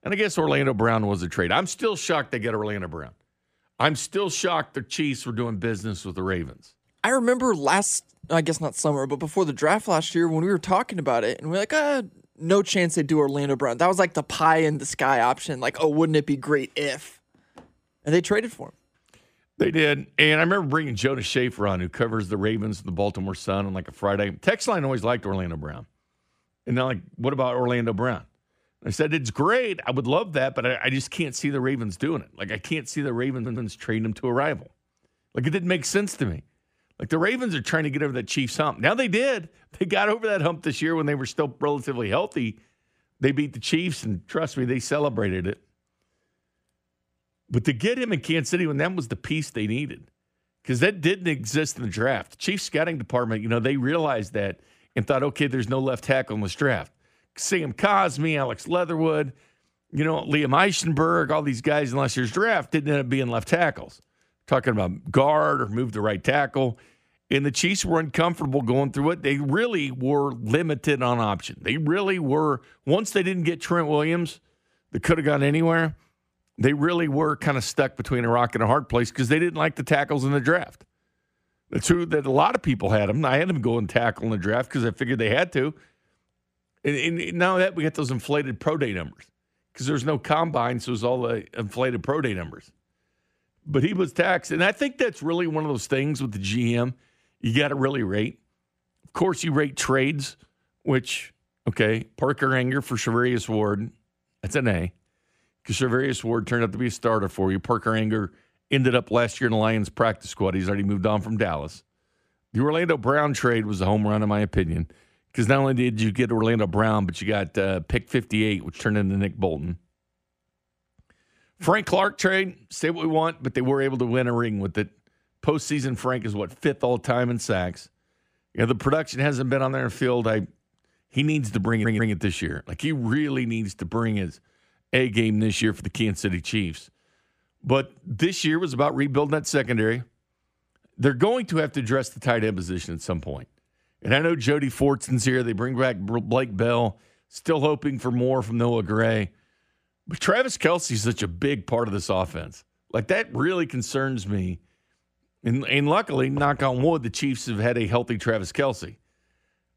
And I guess Orlando Brown was a trade. I'm still shocked they get Orlando Brown. I'm still shocked the Chiefs were doing business with the Ravens. I remember last, I guess not summer, but before the draft last year, when we were talking about it, and we we're like, uh, no chance they do Orlando Brown. That was like the pie in the sky option. Like, oh, wouldn't it be great if? And they traded for him. They did. And I remember bringing Jonah Schaefer on, who covers the Ravens and the Baltimore Sun on like a Friday. Text line always liked Orlando Brown. And they're like, what about Orlando Brown? And I said, it's great. I would love that, but I, I just can't see the Ravens doing it. Like, I can't see the Ravens trading him to a rival. Like, it didn't make sense to me. Like, the Ravens are trying to get over that Chiefs hump. Now they did. They got over that hump this year when they were still relatively healthy. They beat the Chiefs, and trust me, they celebrated it. But to get him in Kansas City when that was the piece they needed, because that didn't exist in the draft. Chiefs scouting department, you know, they realized that and thought, okay, there's no left tackle in this draft. Sam Cosme, Alex Leatherwood, you know, Liam Eisenberg, all these guys in the last year's draft didn't end up being left tackles. Talking about guard or move the right tackle. And the Chiefs were uncomfortable going through it. They really were limited on option. They really were. Once they didn't get Trent Williams, they could have gone anywhere. They really were kind of stuck between a rock and a hard place because they didn't like the tackles in the draft. The true that a lot of people had them. I had them go and tackle in the draft because I figured they had to. And, and now that we get those inflated pro day numbers, because there's no combine, so it's all the inflated pro day numbers. But he was taxed, and I think that's really one of those things with the GM—you got to really rate. Of course, you rate trades, which okay, Parker anger for Shavarius Ward—that's an A. Because various Ward turned out to be a starter for you, Parker Anger ended up last year in the Lions' practice squad. He's already moved on from Dallas. The Orlando Brown trade was a home run, in my opinion, because not only did you get Orlando Brown, but you got uh, pick fifty-eight, which turned into Nick Bolton. Frank Clark trade, say what we want, but they were able to win a ring with it. Postseason Frank is what fifth all time in sacks. You know, the production hasn't been on their field. I he needs to bring it this year. Like he really needs to bring his. A game this year for the Kansas City Chiefs. But this year was about rebuilding that secondary. They're going to have to address the tight end position at some point. And I know Jody Fortson's here. They bring back Blake Bell. Still hoping for more from Noah Gray. But Travis Kelsey is such a big part of this offense. Like, that really concerns me. And, and luckily, knock on wood, the Chiefs have had a healthy Travis Kelsey.